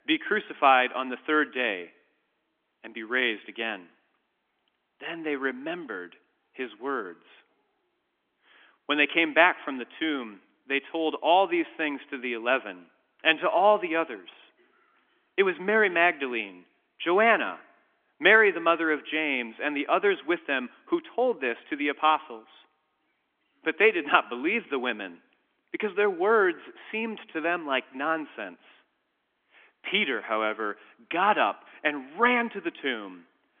Be crucified on the third day and be raised again. Then they remembered his words. When they came back from the tomb, they told all these things to the eleven and to all the others. It was Mary Magdalene, Joanna, Mary the mother of James, and the others with them who told this to the apostles. But they did not believe the women because their words seemed to them like nonsense. Peter, however, got up and ran to the tomb.